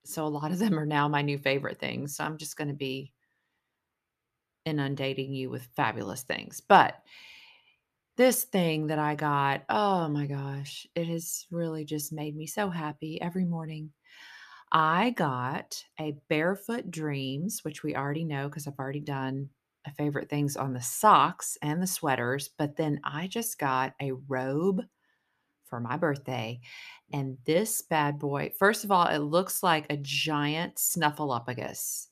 so a lot of them are now my new favorite things. So I'm just gonna be inundating you with fabulous things. But this thing that I got, oh my gosh, it has really just made me so happy every morning. I got a barefoot dreams, which we already know cuz I've already done a favorite things on the socks and the sweaters, but then I just got a robe for my birthday and this bad boy. First of all, it looks like a giant snuffleupagus